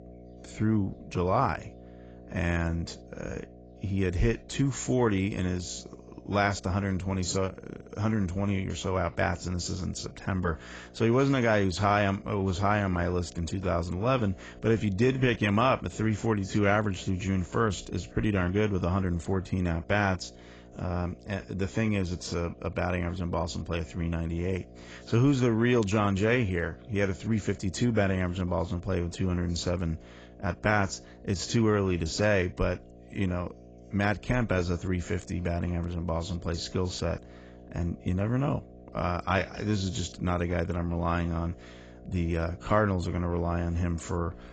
through july and uh, he had hit 240 in his last 120, so, 120 or so out bats, and this is in September. So he wasn't a guy who's high on, who was high on my list in 2011. But if you did pick him up, a 342 average through June 1st is pretty darn good with 114 out bats. Um, the thing is, it's a, a batting average in Boston play of 398. So who's the real John Jay here? He had a 352 batting average in Boston play with 207 at bats. It's too early to say, but you know. Matt Kemp has a 350 batting average and balls and play skill set. And you never know. Uh, I, I This is just not a guy that I'm relying on. The uh, Cardinals are going to rely on him for,